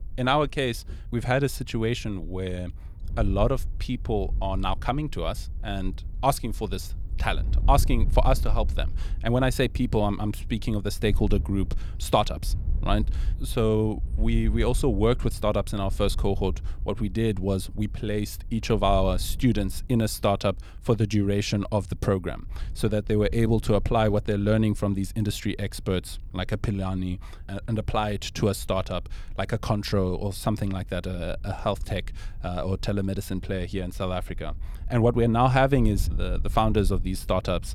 in our case, we've had a situation where. A lot of people are now coming to us and asking for this talent, asking for us to help them. And when I say people, I'm, I'm speaking of the stakeholder group startups. Right. So we, we also worked with startups in our first cohort. What we did was we placed each of our students in a startup for the duration of the program so that they were able to apply what they're learning from these industry experts, like a Pilani, and, and apply it to a startup, like a Contro or something like that, a, a health tech uh, or telemedicine player here in South Africa. And what we're now having is the, the founders of these startups